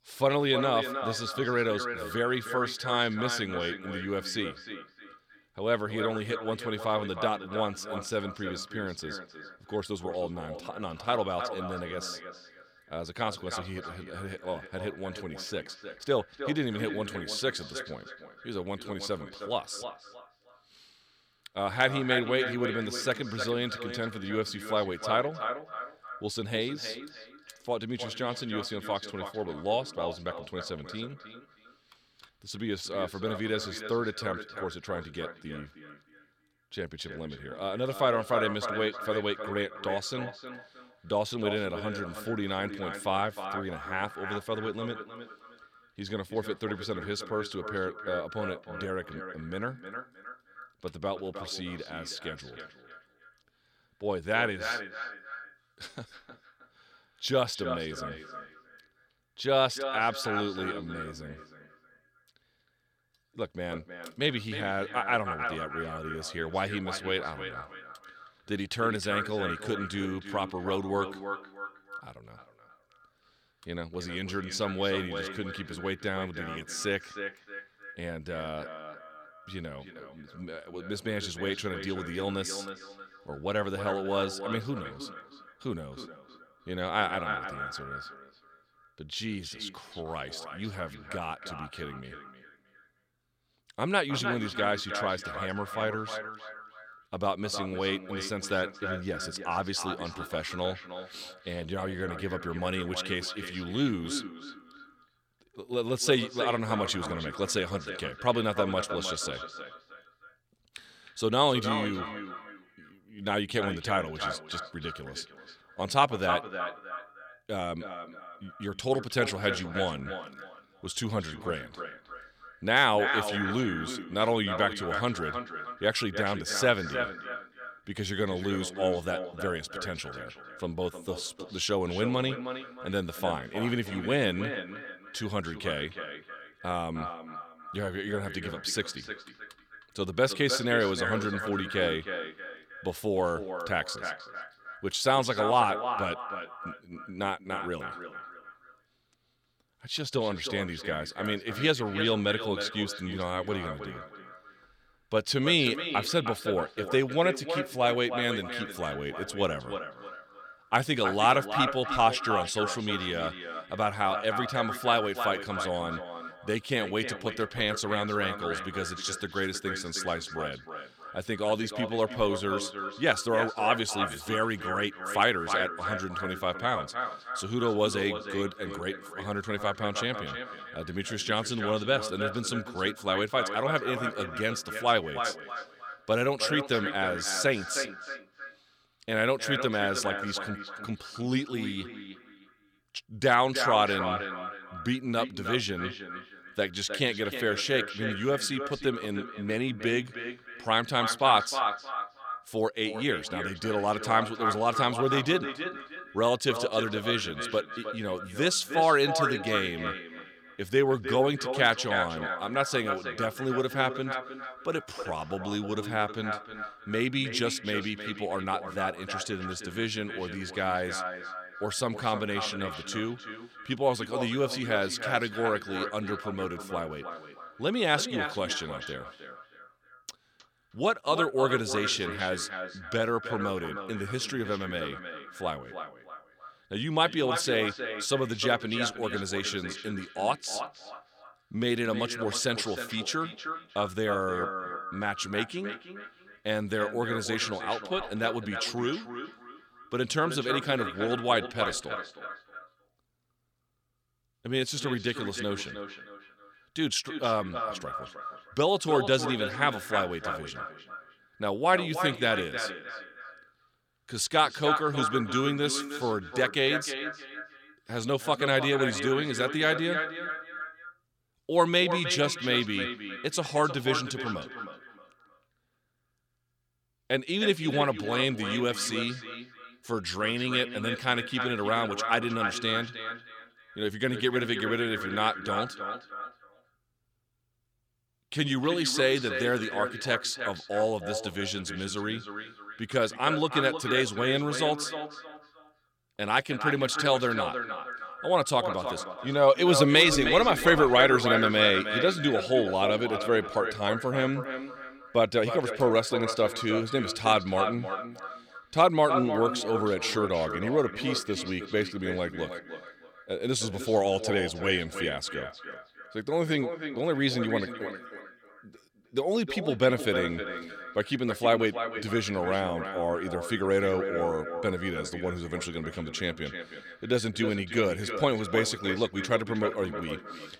Funnily enough, this is Figueredo's very first time missing weight in the UFC. However, he had only hit 125 on the dot once in seven previous appearances. Of course, those were all non-ti- non-title bouts, and then I guess uh, as a consequence, he had, had, had, hit, well, had hit 126. Still, he didn't even hit 126 at this point. He was a 127 plus. Uh, had he made weight, he would have been the second Brazilian to contend for the UFC flyweight title. Wilson Hayes fought Demetrius Johnson, UFC on Fox 24, but lost. That was back in 2017. This would be his, uh, for Benavidez, his third attempt, of course, at trying to get the championship limit here. Uh, another fighter on Friday missed weight, featherweight Grant Dawson. Dawson weighed in at 149.5, three and a half over the featherweight limit. He's going to forfeit 30% of his purse to parrot, uh, opponent Derek Minner, but the bout will proceed as scheduled. Boy, that is just amazing. Just absolutely amazing. Look, man, maybe he had. I, I don't know what the reality is here. Why he missed weight? I don't know. Did he turn his ankle and he couldn't do proper road work? I don't know. You know, was he injured in some way and he just couldn't keep his weight down? Did he get sick and, uh, you know, mismanaged his weight trying to deal with the illness or whatever the hell it was? I mean, who knows? Who knows? You know, I, I don't know what the answer is. But Jesus Christ, you have got to be kidding me. I'm not usually one of these guys who tries to hammer fighters about missing weight in the sense that, I mean, yes, it's obviously unprofessional. And now you're going to give up your money, in which case, if you lose, let's say, I don't know how much he was going to make. Let's say 100K. Probably not that much, but let's just say. So, not only do you, now you can't win the title, which is just ridiculous. On top of that, um, your total potential had you won was 200 grand. Now, if you lose, not only are you back to 100, you're actually down to 70 because you're going to lose all of that various potential there. From both the, the show and win money and then the fine and even if you win 200k um you're, you're gonna have to give up 60. so the best case scenario is 140k before taxes which sounds like a lot but n- not not really i just don't understand these guys i mean if he has a real medical excuse then you know what are you gonna do but to me i've said before if they wanted to keep flyweight man then keep flyweight it's whatever i think a lot of people posture on social media about how every time a flyweight fight comes on they can't wait to put their pants around their ankles because it's just the greatest thing since sliced bread i think all these people are posers yes there are obviously very great fighters at 125 pounds So Hudo was a good and great 125 pound champion uh, demetrius johnson one of the best and there's been some great flyweight fights i don't have anything against the flyweights but i don't treat them as saints and i don't treat them as like these com- completely downtrodden beaten up division that just can't get a fair shake i mean the ufc put them in many big primetime spots for eight years now they did a lot of times there was a lot of times where they didn't relative to other divisions but you know this far into the game if they were going to catch on i'm not saying it definitely would have happened but it probably would have happened Maybe, just maybe, people are not that interested in this division or these guys or some combination of the two. People are always like, oh, the UFC has categorically under promoted flyweight. Let me ask you a question out there. What other organization has better promoted in the history of MMA flyweight? Now, you might be able to say some of the Japanese organizations in the aughts made it a much more central feature of their matchmaking. And their organizational output, and that would be true. But in terms of any kind of worldwide pedestal, I mean, it's just a ridiculous notion. Dude, stri- um, Strike Force, Bellator doesn't even have a flyweight division. Now, why do you think that is? Because Scott Coker, who's been doing this for decades, has no fucking idea what he's doing. Is that the idea? Or maybe, just maybe, it's a hard division to promote and even if you want to blame the UFC for draining it and then kind of keeping it around which i didn't understand you know if you're going to get rid of it get rid of it if you're not don't can you really say that they're the architects of all of this division's misery because i'm looking at today's weigh-in results and i can pretty much tell they're not i want to talk about this you know it was amazing one of my favorite writers in MMA he doesn't do a whole lot of it it's very part-time for him but uh, he covers pro wrestling and stuff too. His name is Todd Martin. Todd Martin works over at Sherdog, sure and he wrote a piece this week basically being like, look, and this was before all today's weigh in fiasco. It's like, the only thing, the only reason you want to, the only people benefiting by keeping the flyweight division around are either Figueredo or Benavidez, the one who's eventually going to become the champion. It doesn't do any good. His point was basically look, we tried to promote, or we,